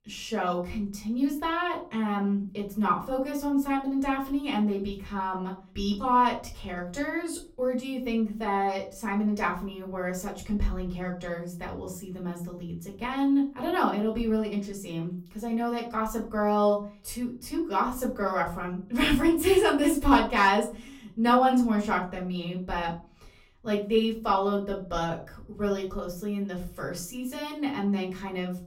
show continues that um it's not focused on simon and daphne and they become b plot characters or do you think that simon and daphne were such compelling characters that we'll see them as the leads again i don't know it'll be really interesting because i know that gossip girl two two gossip girl referen- references on this podcast no one's more shocked than me but like they followed the book really closely in the first season and then kind of